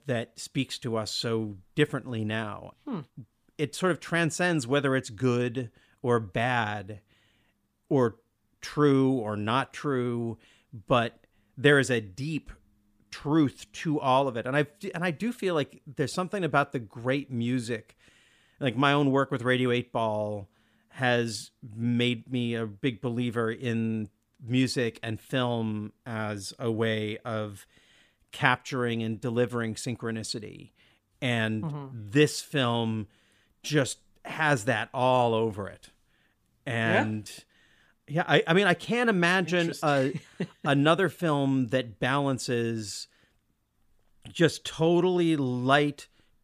that speaks to us so differently now hmm. it sort of transcends whether it's good or bad or true or not true but there is a deep truth to all of it and i and i do feel like there's something about the great music like my own work with radio eight ball has made me a big believer in music and film as a way of capturing and delivering synchronicity. And mm-hmm. this film just has that all over it. And yeah, yeah I, I mean, I can't imagine a, another film that balances just totally light,